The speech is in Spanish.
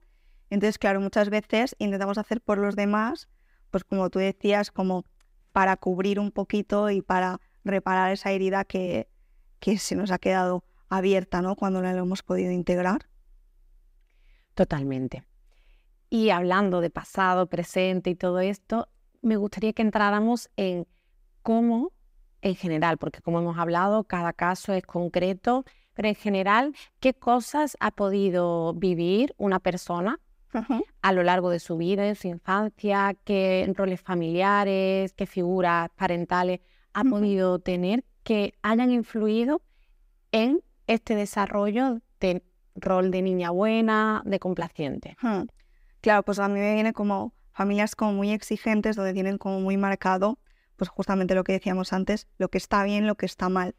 Entonces, claro, muchas veces intentamos hacer por los demás, pues como tú decías, como para cubrir un poquito y para reparar esa herida que, que se nos ha quedado abierta, ¿no? Cuando no lo hemos podido integrar. Totalmente. Y hablando de pasado, presente y todo esto, me gustaría que entráramos en cómo... En general, porque como hemos hablado, cada caso es concreto, pero en general, ¿qué cosas ha podido vivir una persona uh-huh. a lo largo de su vida, de su infancia? ¿Qué roles familiares, qué figuras parentales ha uh-huh. podido tener que hayan influido en este desarrollo de rol de niña buena, de complaciente? Uh-huh. Claro, pues a mí me viene como familias como muy exigentes, donde tienen como muy marcado pues justamente lo que decíamos antes lo que está bien lo que está mal